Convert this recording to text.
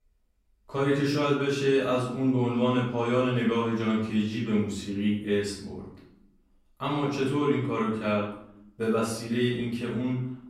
کاری که شاید بشه از اون به عنوان پایان نگاه جان کیجی به موسیقی اسم برد. اما چطور این کارو کرد؟ به وسیله اینکه اون